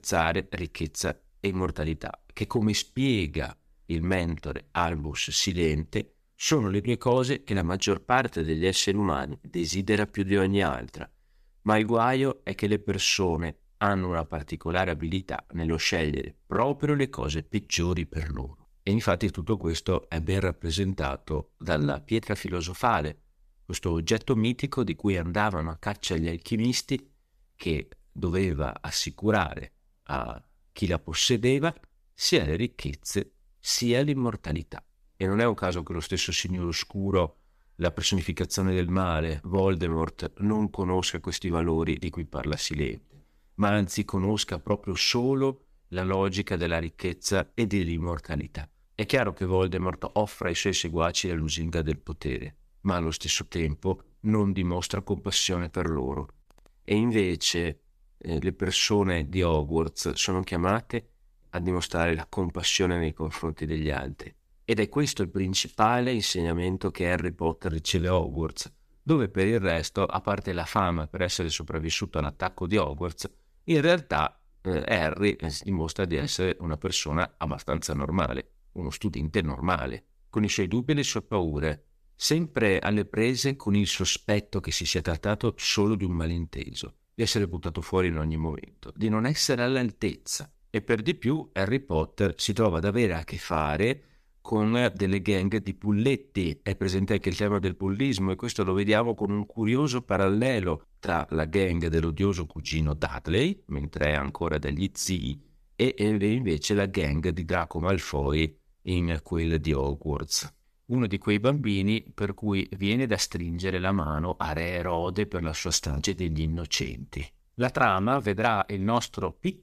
ricchezza e immortalità, che come spiega il mentore Albus Silente, sono le due cose che la maggior parte degli esseri umani desidera più di ogni altra, ma il guaio è che le persone hanno una particolare abilità nello scegliere proprio le cose peggiori per loro. E infatti tutto questo è ben rappresentato dalla pietra filosofale, questo oggetto mitico di cui andavano a caccia gli alchimisti che Doveva assicurare a chi la possedeva sia le ricchezze sia l'immortalità. E non è un caso che lo stesso Signore Oscuro, la personificazione del male, Voldemort, non conosca questi valori di cui parla Silente, ma anzi conosca proprio solo la logica della ricchezza e dell'immortalità. È chiaro che Voldemort offre ai suoi seguaci la lusinga del potere, ma allo stesso tempo non dimostra compassione per loro. E invece. Eh, le persone di Hogwarts sono chiamate a dimostrare la compassione nei confronti degli altri ed è questo il principale insegnamento che Harry Potter riceve a Hogwarts, dove per il resto, a parte la fama per essere sopravvissuto all'attacco di Hogwarts, in realtà eh, Harry si dimostra di essere una persona abbastanza normale, uno studente normale, con i suoi dubbi e le sue paure, sempre alle prese con il sospetto che si sia trattato solo di un malinteso di essere buttato fuori in ogni momento, di non essere all'altezza. E per di più Harry Potter si trova ad avere a che fare con delle gang di pulletti. È presente anche il tema del pullismo e questo lo vediamo con un curioso parallelo tra la gang dell'odioso cugino Dudley, mentre è ancora degli zii, e invece la gang di Draco Malfoy in quella di Hogwarts. Uno di quei bambini per cui viene da stringere la mano a re Erode per la sua strage degli innocenti. La trama vedrà il nostro